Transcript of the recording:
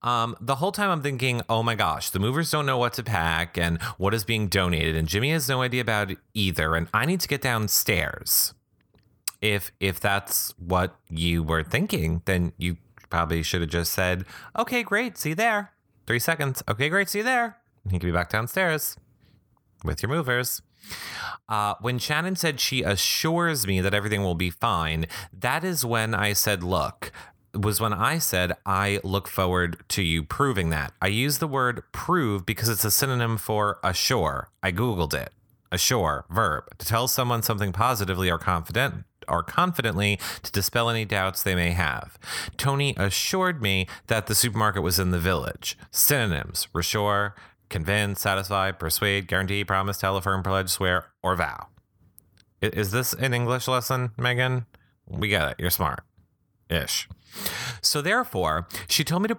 Um, the whole time I'm thinking, oh my gosh, the movers don't know what to pack and what is being donated and Jimmy has no idea about it either and I need to get downstairs if if that's what you were thinking, then you probably should have just said, okay, great, see you there. three seconds. okay, great, see you there. And he can be back downstairs with your movers. Uh, when Shannon said she assures me that everything will be fine, that is when I said, look was when i said i look forward to you proving that i used the word prove because it's a synonym for assure i googled it assure verb to tell someone something positively or confident or confidently to dispel any doubts they may have tony assured me that the supermarket was in the village synonyms reassure, convince satisfy persuade guarantee promise tell affirm pledge swear or vow is this an english lesson megan we got it you're smart ish so therefore, she told me to